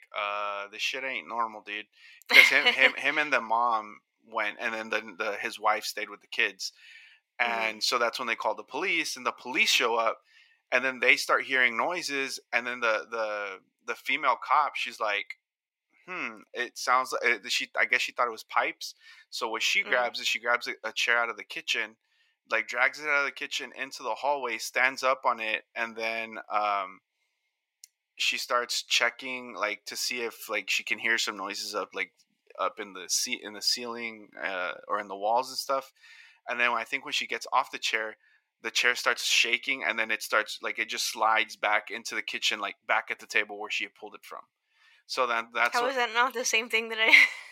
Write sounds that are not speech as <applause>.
"Uh, this shit ain't normal, dude." Because <laughs> him, him, him and the mom went and then the, the his wife stayed with the kids. And mm. so that's when they called the police and the police show up and then they start hearing noises. And then the, the, the female cop, she's like, Hmm, it sounds like it, she, I guess she thought it was pipes. So what she grabs mm. is she grabs a, a chair out of the kitchen, like drags it out of the kitchen into the hallway, stands up on it. And then, um, she starts checking, like, to see if like she can hear some noises up, like, up in the seat ce- in the ceiling uh, or in the walls and stuff. And then when I think when she gets off the chair, the chair starts shaking, and then it starts like it just slides back into the kitchen, like back at the table where she had pulled it from. So then that's how what, is that not the same thing that I?